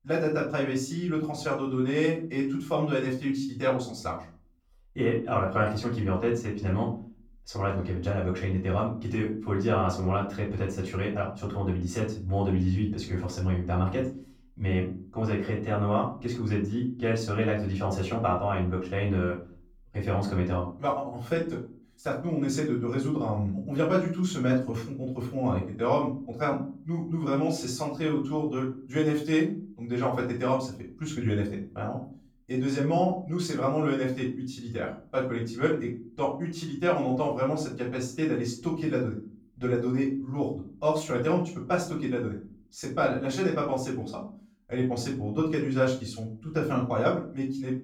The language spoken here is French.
la data privacy, le transfert de données et toute forme de NFT utilitaire au sens large. Et alors la première question qui me vient en tête, c'est finalement, à ce moment-là, donc, il y avait déjà la blockchain Ethereum, qui était, il faut le dire, à ce moment-là très peut-être saturée, alors surtout en 2017, moins en 2018, parce que forcément il y a eu le bear market, mais quand vous avez créé Terre Noire, qu'est-ce que vous êtes dit Quel serait l'axe de différenciation par rapport à une blockchain euh, référence comme Ethereum bah, En fait... C'est-à-dire que nous, on essaye de, de résoudre un... On ne vient pas du tout se mettre front contre front avec Ethereum. Au contraire, nous, nous vraiment, c'est centré autour de, du NFT. Donc déjà, en fait, Ethereum, ça fait plus que du NFT, premièrement. Et deuxièmement, nous, c'est vraiment le NFT utilitaire, pas collectible. Et dans utilitaire, on entend vraiment cette capacité d'aller stocker de la donnée, de la donnée lourde. Or, sur Ethereum, tu ne peux pas stocker de la donnée. C'est pas... La chaîne n'est pas pensée pour ça. Elle est pensée pour d'autres cas d'usage qui sont tout à fait incroyables, mais qui n'est pas...